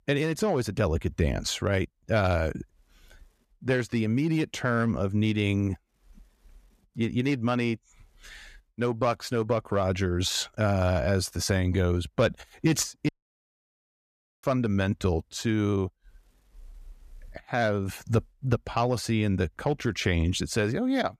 and, and it's always a delicate dance, right? Uh, there's the immediate term of needing, you, you need money. No bucks, no Buck Rogers, uh, as the saying goes. But it's it's fundamental to have the the policy and the culture change that says, oh yeah,